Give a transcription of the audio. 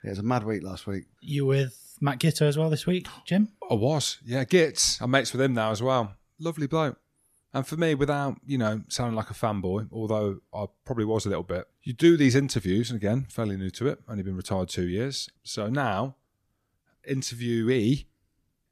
it was a mad week last week. You with. Matt Gitter as well this week, Jim. I was, yeah, Gits. I'm mates with him now as well. Lovely bloke. And for me, without you know, sounding like a fanboy, although I probably was a little bit. You do these interviews, and again, fairly new to it. I've only been retired two years, so now interviewee, interviewer. You're